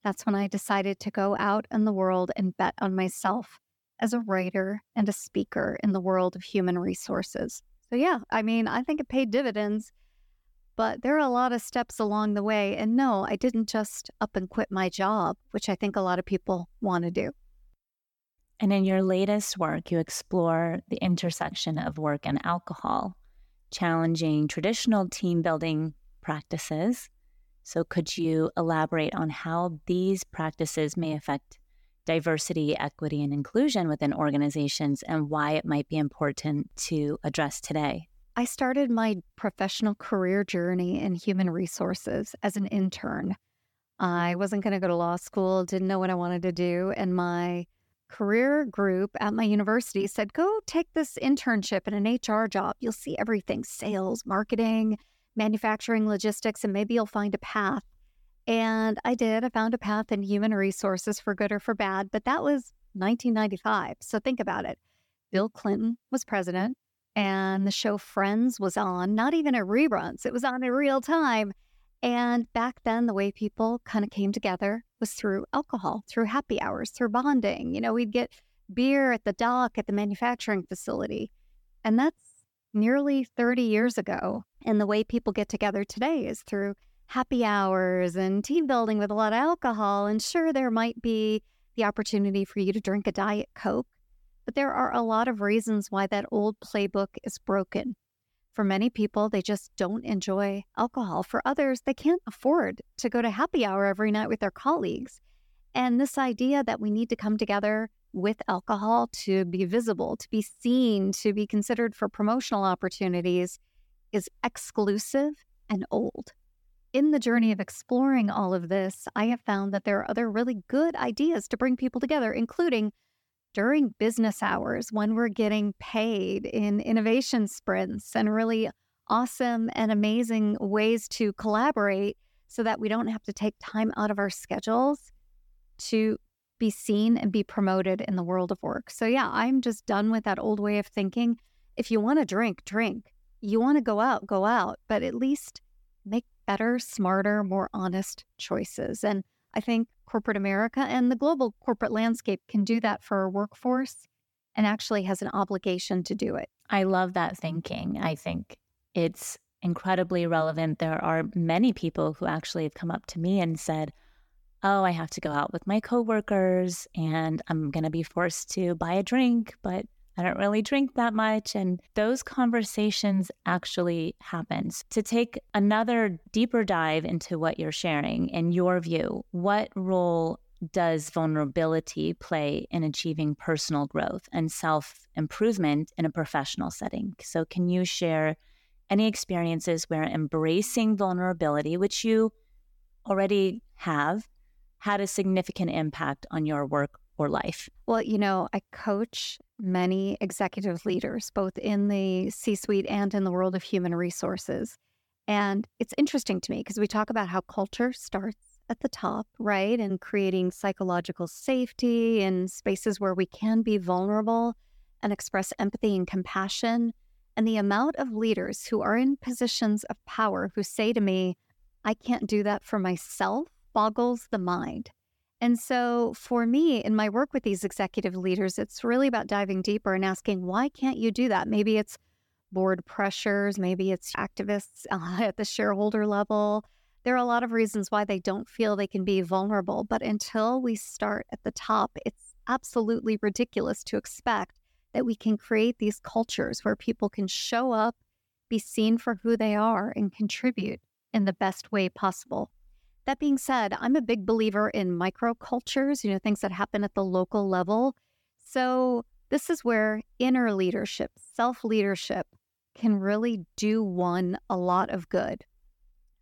that's when I decided to go out in the world and bet on myself as a writer and a speaker in the world of human resources. So, yeah, I mean, I think it paid dividends, but there are a lot of steps along the way. And no, I didn't just up and quit my job, which I think a lot of people want to do. And in your latest work, you explore the intersection of work and alcohol, challenging traditional team building. Practices. So, could you elaborate on how these practices may affect diversity, equity, and inclusion within organizations and why it might be important to address today? I started my professional career journey in human resources as an intern. I wasn't going to go to law school, didn't know what I wanted to do. And my career group at my university said, go take this internship in an HR job. You'll see everything sales, marketing manufacturing logistics and maybe you'll find a path. And I did, I found a path in human resources for good or for bad, but that was 1995. So think about it. Bill Clinton was president and the show Friends was on, not even a reruns, it was on in real time. And back then the way people kind of came together was through alcohol, through happy hours, through bonding. You know, we'd get beer at the dock at the manufacturing facility. And that's Nearly 30 years ago. And the way people get together today is through happy hours and team building with a lot of alcohol. And sure, there might be the opportunity for you to drink a Diet Coke, but there are a lot of reasons why that old playbook is broken. For many people, they just don't enjoy alcohol. For others, they can't afford to go to happy hour every night with their colleagues. And this idea that we need to come together. With alcohol to be visible, to be seen, to be considered for promotional opportunities is exclusive and old. In the journey of exploring all of this, I have found that there are other really good ideas to bring people together, including during business hours when we're getting paid in innovation sprints and really awesome and amazing ways to collaborate so that we don't have to take time out of our schedules to. Be seen and be promoted in the world of work. So, yeah, I'm just done with that old way of thinking. If you want to drink, drink. You want to go out, go out, but at least make better, smarter, more honest choices. And I think corporate America and the global corporate landscape can do that for our workforce and actually has an obligation to do it. I love that thinking. I think it's incredibly relevant. There are many people who actually have come up to me and said, Oh, I have to go out with my coworkers and I'm gonna be forced to buy a drink, but I don't really drink that much. And those conversations actually happen. So to take another deeper dive into what you're sharing in your view, what role does vulnerability play in achieving personal growth and self-improvement in a professional setting? So can you share any experiences where embracing vulnerability, which you already have? had a significant impact on your work or life well you know i coach many executive leaders both in the c-suite and in the world of human resources and it's interesting to me because we talk about how culture starts at the top right and creating psychological safety in spaces where we can be vulnerable and express empathy and compassion and the amount of leaders who are in positions of power who say to me i can't do that for myself Boggles the mind. And so, for me, in my work with these executive leaders, it's really about diving deeper and asking, why can't you do that? Maybe it's board pressures, maybe it's activists uh, at the shareholder level. There are a lot of reasons why they don't feel they can be vulnerable. But until we start at the top, it's absolutely ridiculous to expect that we can create these cultures where people can show up, be seen for who they are, and contribute in the best way possible that being said i'm a big believer in microcultures you know things that happen at the local level so this is where inner leadership self leadership can really do one a lot of good